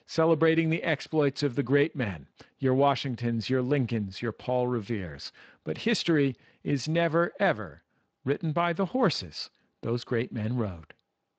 celebrating the exploits of the great men, your Washingtons, your Lincolns, your Paul Reveres. But history is never ever written by the horses those great men rode.